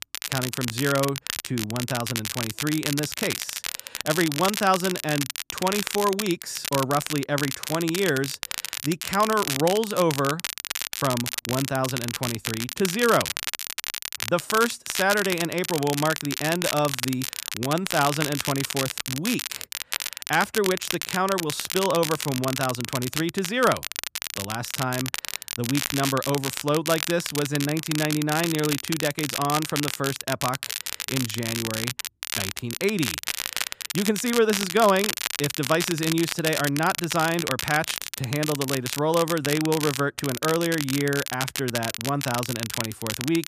counting from 0 to 1023 in this case. Every 1024 weeks, or roughly every 20 years, the counter rolls over. From 1023 to zero. The first Saturday in April will mark the end of the 1024th week, after which the counter will spill over from 1023 to zero. The last time the week number overflowed like this was in 1999, nearly two decades on from the first epoch in January 1980. You can see where this is going if devices in use today are not designed or patched to handle the latest rollover they will revert to an earlier year after that 1024th week